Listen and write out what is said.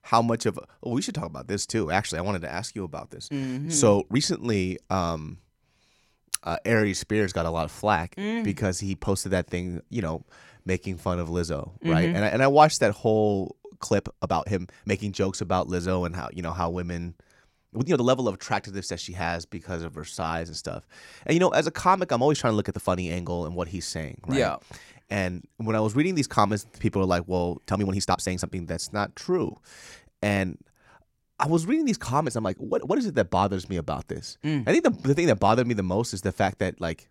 how much of a, oh, we should talk about this too. Actually, I wanted to ask you about this. Mm-hmm. So recently, um, uh, Ari Spears got a lot of flack mm-hmm. because he posted that thing. You know making fun of Lizzo, right? Mm-hmm. And, I, and I watched that whole clip about him making jokes about Lizzo and how, you know, how women, with you know, the level of attractiveness that she has because of her size and stuff. And, you know, as a comic, I'm always trying to look at the funny angle and what he's saying, right? Yeah. And when I was reading these comments, people are like, well, tell me when he stops saying something that's not true. And I was reading these comments and I'm like, "What? what is it that bothers me about this? Mm. I think the, the thing that bothered me the most is the fact that, like,